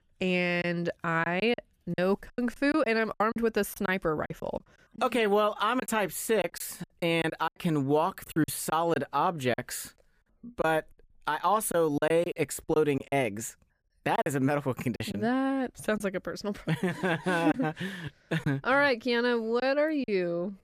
and i know kung fu and i'm armed with a sniper rifle okay well i'm a type six and i can walk through solid objects but i also lay exploding eggs that is a medical condition that sounds like a personal problem all right kiana what are you